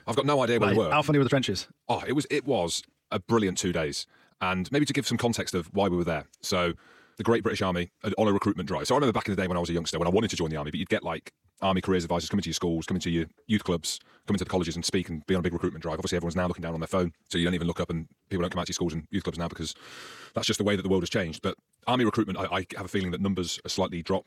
I've got no idea where Mate, we were. How funny were the trenches? Oh, it was it was a brilliant two days, and maybe to give some context of why we were there. So, the great British army on a recruitment drive. So, I remember back in the day when I was a youngster, when I wanted to join the army, but you'd get like army careers advisors coming to your schools, coming to your youth clubs, coming to the colleges and speak and be on a big recruitment drive. Obviously, everyone's now looking down on their phone. So, you don't even look up and people don't come out to your schools and youth clubs now because that's just the way that the world has changed. But Army recruitment, I, I have a feeling that numbers are slightly